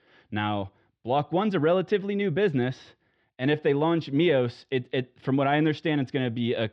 Now. Block one's a relatively new business. And if they launch Meos, it, it, from what I understand, it's going to be a